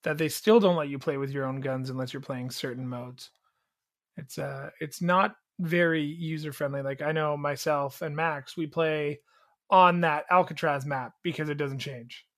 that they still don't let you play with your own guns unless you're playing certain modes. It's, uh, it's not very user friendly. Like, I know myself and Max, we play on that Alcatraz map because it doesn't change.